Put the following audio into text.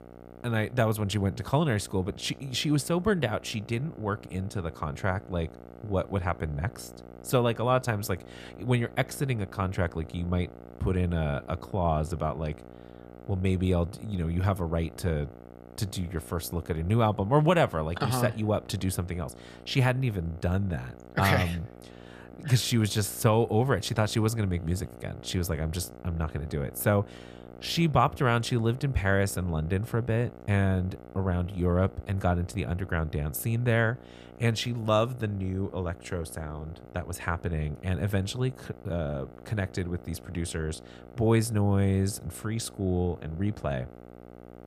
um and I, that was when she went to culinary school but she, she was so burned out she didn't work into the contract like what would happen next so like a lot of times like when you're exiting a contract like you might put in a, a clause about like well maybe i'll you know you have a right to to do your first look at a new album or whatever like uh-huh. you set you up to do something else she hadn't even done that okay. um because she was just so over it she thought she wasn't going to make music again she was like i'm just i'm not going to do it so she bopped around. She lived in Paris and London for a bit and around Europe and got into the underground dance scene there. And she loved the new electro sound that was happening and eventually uh, connected with these producers Boys Noise and Free School and Replay.